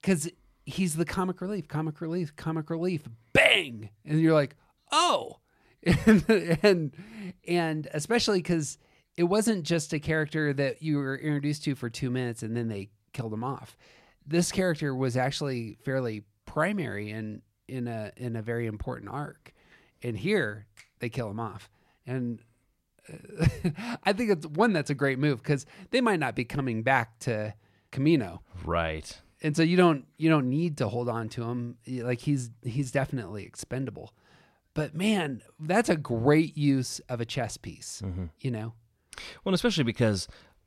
he's the comic relief, comic relief, comic relief. Bang, and you're like, oh. and and especially because it wasn't just a character that you were introduced to for two minutes and then they killed him off, this character was actually fairly primary in in a, in a very important arc. And here they kill him off. And uh, I think it's one that's a great move because they might not be coming back to Camino, right. And so you don't you don't need to hold on to him. like he's he's definitely expendable. But man, that's a great use of a chess piece, mm-hmm. you know? Well, especially because